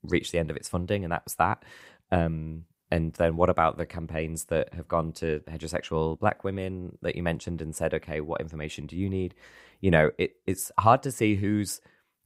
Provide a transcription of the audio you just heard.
reached the end of its funding and that was that um and then, what about the campaigns that have gone to heterosexual black women that you mentioned and said, okay, what information do you need? You know, it, it's hard to see who's